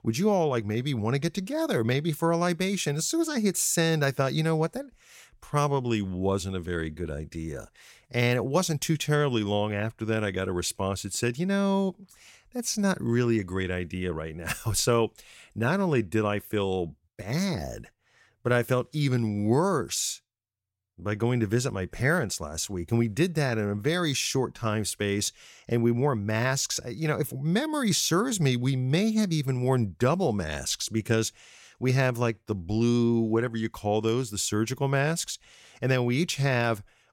would you all like maybe want to get together, maybe for a libation? As soon as I hit send, I thought, you know what, that probably wasn't a very good idea. And it wasn't too terribly long after that, I got a response that said, you know, that's not really a great idea right now. So not only did I feel bad, but I felt even worse. By going to visit my parents last week. And we did that in a very short time space. And we wore masks. You know, if memory serves me, we may have even worn double masks because we have like the blue, whatever you call those, the surgical masks. And then we each have